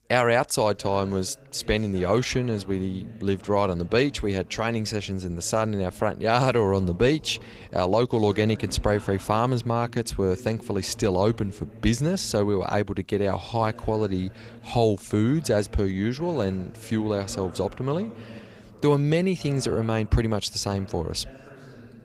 Our outside time was spent in the ocean as we lived right on the beach. We had training sessions in the sun in our front yard or on the beach. Our local organic and spray free farmers markets were thankfully still open for business. So we were able to get our high quality whole foods as per usual and fuel ourselves optimally. There were many things that remained pretty much the same for us.